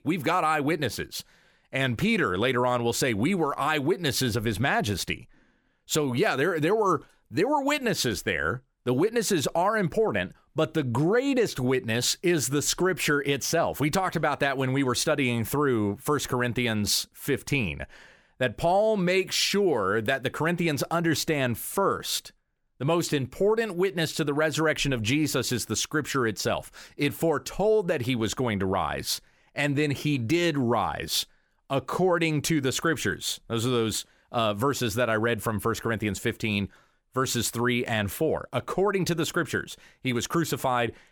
we've got eyewitnesses. And Peter later on will say, We were eyewitnesses of his majesty. So, yeah, there, there, were, there were witnesses there. The witnesses are important, but the greatest witness is the scripture itself. We talked about that when we were studying through 1 Corinthians 15. That Paul makes sure that the Corinthians understand first the most important witness to the resurrection of Jesus is the scripture itself. It foretold that he was going to rise, and then he did rise according to the scriptures. Those are those uh, verses that I read from 1 Corinthians 15. Verses 3 and 4. According to the scriptures, he was crucified